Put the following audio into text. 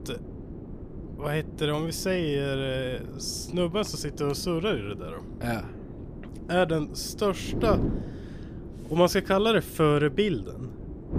Vad heter det om vi säger snubben som sitter och surrar i det där. Ja. Yeah. Är den största. Om man ska kalla det Förebilden